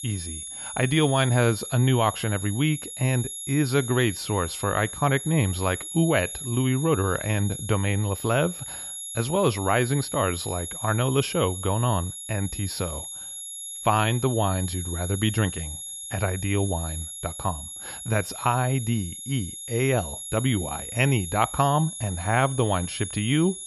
easy. Ideal Wine has a new auction every week and is a great source for iconic names like Ouette, Louis Roder, and Domaine Lefleve, as well as rising stars like Arnaud Lachaud, Gonon, and Tissot. Find the wines you'd rather be drinking at idealwine.com. That's I D E A L W I N E.com, and have the wine shipped to you